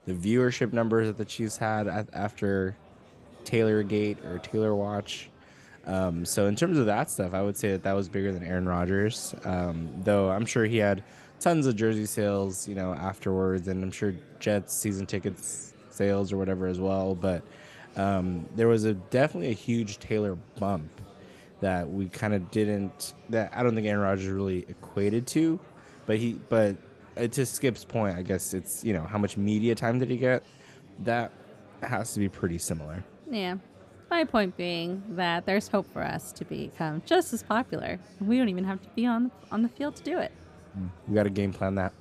the viewership numbers that the Chiefs had at, after Taylor Gate or Taylor Watch. Um, so in terms of that stuff, I would say that that was bigger than Aaron Rodgers. Um, though I'm sure he had tons of jersey sales, you know, afterwards, and I'm sure Jets season tickets sales or whatever as well. But um, there was a definitely a huge Taylor bump. That we kind of didn't. That I don't think Aaron Rodgers really equated to, but he. But to Skip's point, I guess it's you know how much media time did he get? That has to be pretty similar. Yeah, my point being that there's hope for us to become just as popular. We don't even have to be on the, on the field to do it. We got a game plan that.